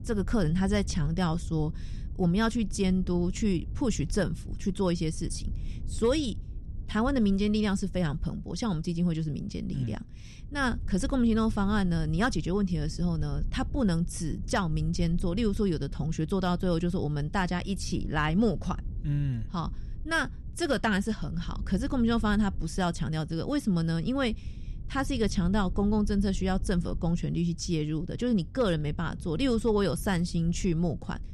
这个客人他在强调说，我们要去监督，去 push 政府去做一些事情，所以。台湾的民间力量是非常蓬勃，像我们基金会就是民间力量。嗯、那可是公民行动方案呢？你要解决问题的时候呢，它不能只叫民间做。例如说，有的同学做到最后就是我们大家一起来募款，嗯，好，那这个当然是很好。可是公民行动方案它不是要强调这个，为什么呢？因为它是一个强调公共政策需要政府的公权力去介入的，就是你个人没办法做。例如说，我有善心去募款